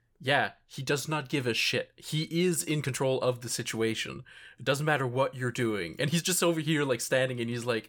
yeah, he does not give a shit. He is in control of the situation. It doesn't matter what you're doing. And he's just over here like standing and he's